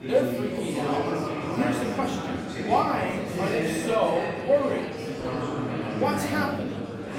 they're freaking out. Well, here's the question Why are they so worried? What's happening?